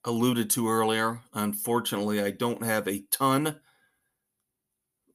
alluded to earlier, unfortunately, I don't have a ton